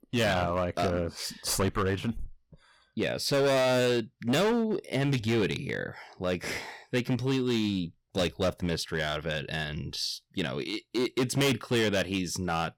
yeah, uh, like um, a sleeper um, agent. Yeah. So, uh, no ambiguity here. Like they completely like left the mystery out of it and you know it, it, it's made clear that he's not